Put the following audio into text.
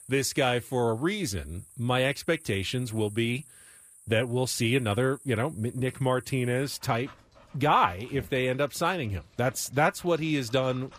this guy for a reason, my expectations will be that we'll see another, you know, Nick Martinez type. Guy, if they end up signing him, that's that's what he has done